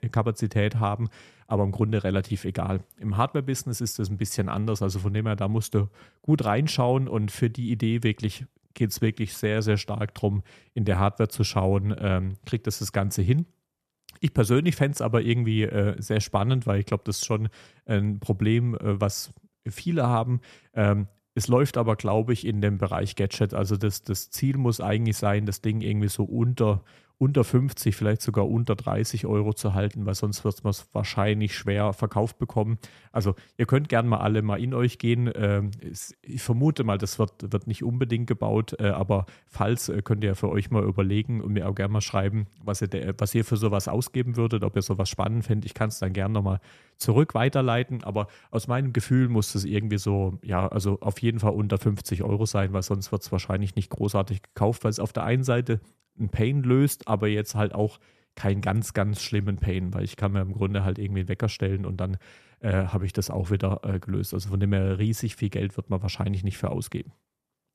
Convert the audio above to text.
haben, aber im Grunde relativ egal. Im Hardware-Business ist das ein bisschen anders, also von dem her, da musst du gut reinschauen und für die Idee wirklich geht es wirklich sehr, sehr stark darum, in der Hardware zu schauen, ähm, kriegt das das Ganze hin. Ich persönlich fände es aber irgendwie äh, sehr spannend, weil ich glaube, das ist schon ein Problem, äh, was viele haben. Ähm, es läuft aber, glaube ich, in dem Bereich Gadget. Also, das, das Ziel muss eigentlich sein, das Ding irgendwie so unter unter 50, vielleicht sogar unter 30 Euro zu halten, weil sonst wird es wahrscheinlich schwer verkauft bekommen. Also ihr könnt gerne mal alle mal in euch gehen. Ich vermute mal, das wird, wird nicht unbedingt gebaut, aber falls, könnt ihr ja für euch mal überlegen und mir auch gerne mal schreiben, was ihr, was ihr für sowas ausgeben würdet, ob ihr sowas spannend findet. Ich kann es dann gerne nochmal zurück weiterleiten, aber aus meinem Gefühl muss es irgendwie so, ja, also auf jeden Fall unter 50 Euro sein, weil sonst wird es wahrscheinlich nicht großartig gekauft, weil es auf der einen Seite, ein Pain löst, aber jetzt halt auch keinen ganz, ganz schlimmen Pain, weil ich kann mir im Grunde halt irgendwie wecker stellen und dann äh, habe ich das auch wieder äh, gelöst. Also von dem her, riesig viel Geld wird man wahrscheinlich nicht für ausgeben.